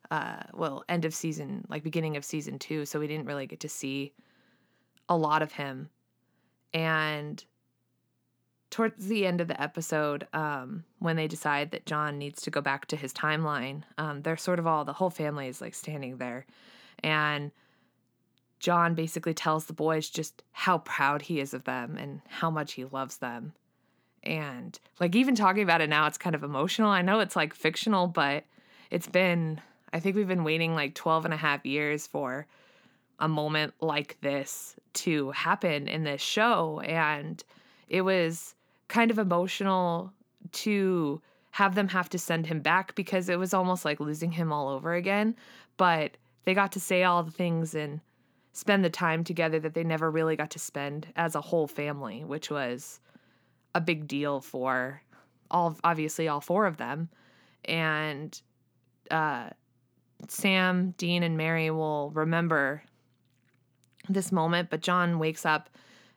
well, end of season, like beginning of season two. So we didn't really get to see a lot of him. And towards the end of the episode, um, when they decide that John needs to go back to his timeline, um, they're sort of all the whole family is like standing there. And John basically tells the boys just how proud he is of them and how much he loves them. And like, even talking about it now, it's kind of emotional. I know it's like fictional, but it's been, I think we've been waiting like 12 and a half years for a moment like this to happen in this show. And it was kind of emotional to have them have to send him back because it was almost like losing him all over again. But they got to say all the things and Spend the time together that they never really got to spend as a whole family, which was a big deal for all, obviously, all four of them. And uh, Sam, Dean, and Mary will remember this moment, but John wakes up